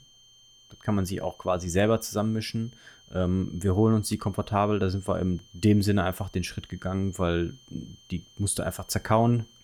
kann man sie auch quasi selber zusammenmischen. Ähm, wir holen uns sie komfortabel, da sind wir in dem Sinne einfach den Schritt gegangen, weil die musst du einfach zerkauen,